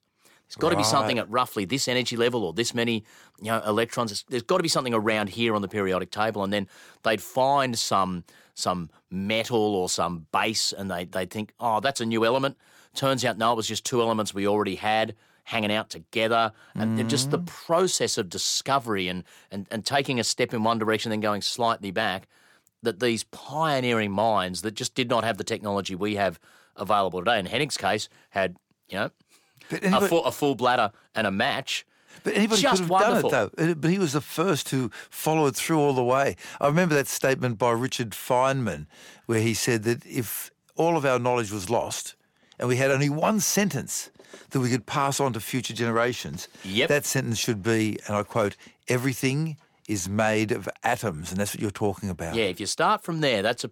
There's got to right. be something at roughly this energy level or this many you know, electrons. There's got to be something around here on the periodic table. And then they'd find some some metal or some base and they, they'd think, oh, that's a new element. Turns out, no, it was just two elements we already had. Hanging out together, and mm. just the process of discovery, and, and, and taking a step in one direction, and then going slightly back, that these pioneering minds that just did not have the technology we have available today. In Henning's case, had you know anybody, a, full, a full bladder and a match. But anybody just could have done it though. But he was the first who followed through all the way. I remember that statement by Richard Feynman, where he said that if all of our knowledge was lost. And we had only one sentence that we could pass on to future generations. Yep. That sentence should be, and I quote: "Everything is made of atoms," and that's what you're talking about. Yeah. If you start from there, that's a